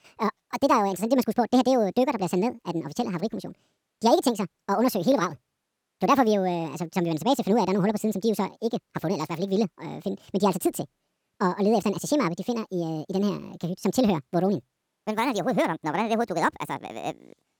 Og det, der er jo interessant, det man skulle på det her, det er jo dykker, der bliver sendt ned af den officielle havrikommission De har ikke tænkt sig at undersøge hele vraget. Det var derfor, vi jo, øh, altså, som vi vender tilbage til, for nu er at der er nogle huller på siden, som de jo så ikke har fundet, eller i hvert fald ikke ville øh, finde. Men de har altså tid til at, at lede efter en assesjemappe, de finder i, øh, i den her kahyt, som tilhører Voronin. Men hvordan har de overhovedet hørt om den, og hvordan er det overhovedet dukket op? Altså... Øh, øh...